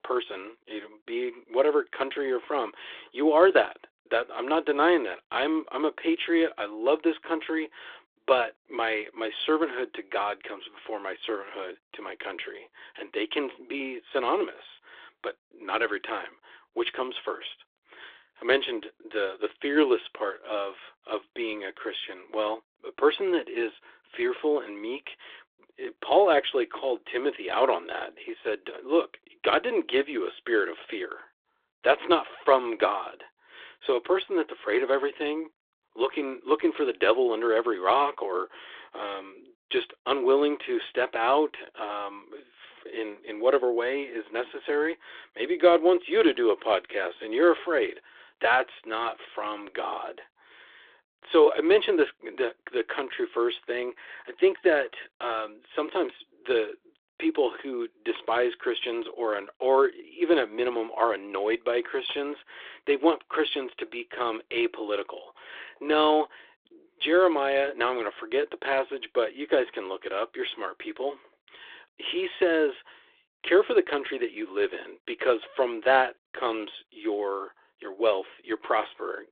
person, you know, being whatever country you're from, you are that. That I'm not denying that. I'm I'm a patriot. I love this country, but my my servanthood to God comes before my servanthood to my country, and they can be synonymous, but not every time. Which comes first? I mentioned the the fearless part of of being a Christian. Well, a person that is fearful and meek paul actually called timothy out on that he said look god didn't give you a spirit of fear that's not from god so a person that's afraid of everything looking looking for the devil under every rock or um, just unwilling to step out um, in in whatever way is necessary maybe god wants you to do a podcast and you're afraid that's not from god so, I mentioned this the, the country first thing. I think that um, sometimes the people who despise Christians, or, an, or even at minimum are annoyed by Christians, they want Christians to become apolitical. No, Jeremiah, now I'm going to forget the passage, but you guys can look it up. You're smart people. He says, care for the country that you live in, because from that comes your your wealth your prosper